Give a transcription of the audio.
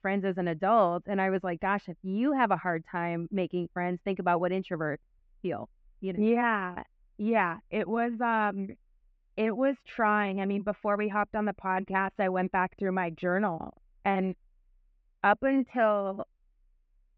friends as an adult and i was like gosh if you have a hard time making friends think about what introvert feel you know yeah yeah it was um it was trying. I mean, before we hopped on the podcast, I went back through my journal and up until